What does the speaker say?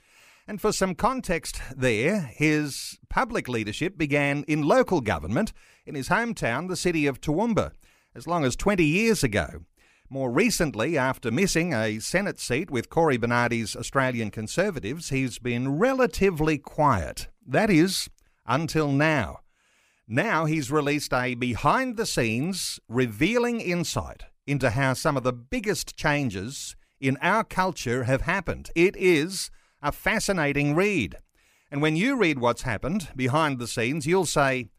And for some context there, his public leadership began in local government in his hometown, the city of Toowoomba, as long as 20 years ago. More recently, after missing a Senate seat with Cory Bernardi's Australian Conservatives, he's been relatively quiet. That is until now. Now he's released a behind the scenes revealing insight into how some of the biggest changes in our culture have happened. It is a fascinating read. And when you read what's happened behind the scenes, you'll say,